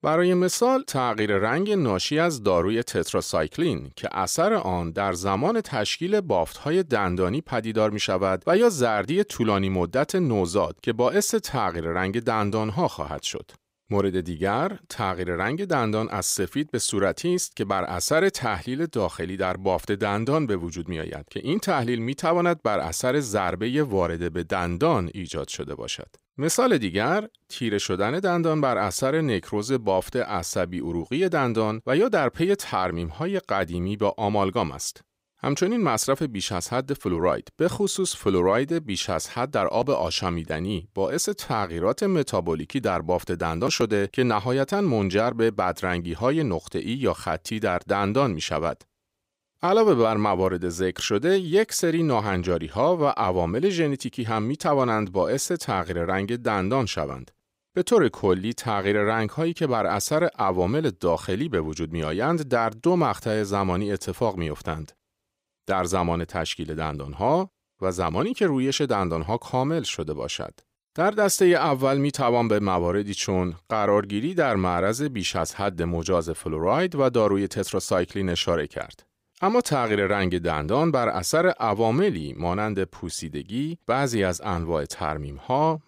برای مثال تغییر رنگ ناشی از داروی تتراسایکلین که اثر آن در زمان تشکیل بافت‌های دندانی پدیدار می‌شود و یا زردی طولانی مدت نوزاد که باعث تغییر رنگ دندان‌ها خواهد شد. مورد دیگر تغییر رنگ دندان از سفید به صورتی است که بر اثر تحلیل داخلی در بافت دندان به وجود می‌آید که این تحلیل می‌تواند بر اثر ضربه وارده به دندان ایجاد شده باشد. مثال دیگر تیره شدن دندان بر اثر نکروز بافت عصبی عروقی دندان و یا در پی ترمیم های قدیمی با آمالگام است. همچنین مصرف بیش از حد فلوراید به خصوص فلوراید بیش از حد در آب آشامیدنی باعث تغییرات متابولیکی در بافت دندان شده که نهایتا منجر به بدرنگی های نقطه‌ای یا خطی در دندان می شود. علاوه بر موارد ذکر شده، یک سری ناهنجاری ها و عوامل ژنتیکی هم می توانند باعث تغییر رنگ دندان شوند. به طور کلی تغییر رنگ هایی که بر اثر عوامل داخلی به وجود می آیند در دو مقطع زمانی اتفاق می افتند. در زمان تشکیل دندان ها و زمانی که رویش دندان ها کامل شده باشد. در دسته اول می توان به مواردی چون قرارگیری در معرض بیش از حد مجاز فلوراید و داروی تتراسایکلین اشاره کرد. اما تغییر رنگ دندان بر اثر عواملی مانند پوسیدگی، بعضی از انواع ترمیم ها،